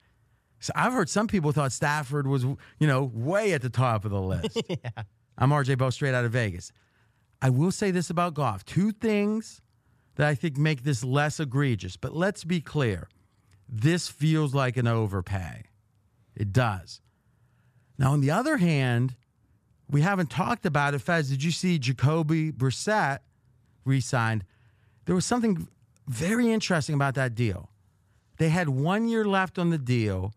So I've heard some people thought Stafford was you know way at the top of the list. yeah. I'm RJ Bow, straight out of Vegas. I will say this about golf: two things. That I think make this less egregious. But let's be clear: this feels like an overpay. It does. Now, on the other hand, we haven't talked about it. Fez, did you see Jacoby Brissett re-signed? There was something very interesting about that deal. They had one year left on the deal,